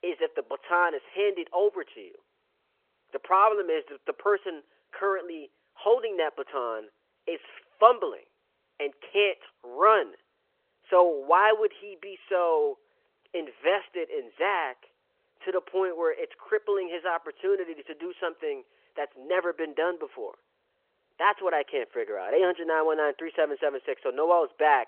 is if the baton is handed over to you the problem is that the person currently holding that baton is fumbling and can't run so why would he be so invested in zach to the point where it's crippling his opportunity to do something that's never been done before that's what i can't figure out 919 3776 so Noel's was